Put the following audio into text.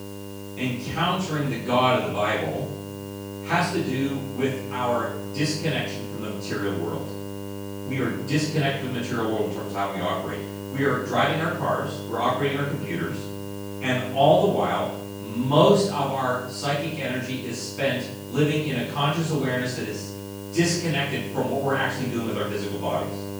encountering the God of the Bible. Has to do with our disconnection from the material world. We are disconnected from the material world in terms of how we operate. We are driving our cars, we're operating our computers, and all the while, most of our psychic energy is spent living in a conscious awareness that is disconnected from what we're actually doing with our physical bodies.